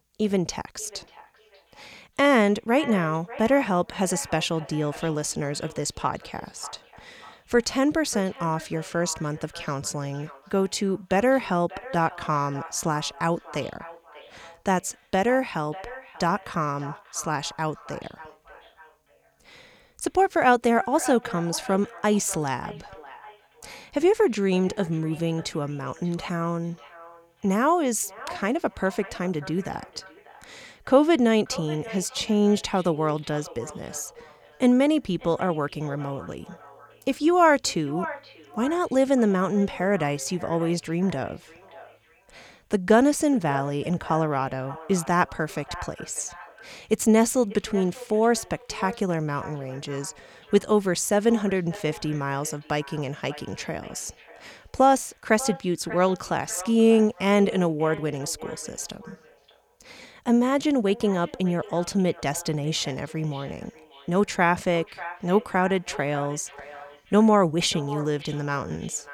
even text and right now betterhelp has a special deal for listeners of this podcast for 10% off your first month of counseling go to betterhelp.com slash outthere that's betterhelp.com slash outthere. Support for Out There also comes from Ice Lab. Have you ever dreamed of moving to a mountain town? Now is kind of a perfect time to do that. COVID-19 has changed how the world does business, and many people are working remotely. If you are too, why not live in the mountain paradise you've always dreamed of? The Gunnison Valley in Colorado is that perfect place. It's nestled between four spectacular mountain ranges with over 750 miles of biking and hiking trails, plus Crested Butte's world class skiing and an award winning school system. Imagine waking up in your ultimate destination every morning no traffic, no crowded trails, no more wishing you lived in the mountains.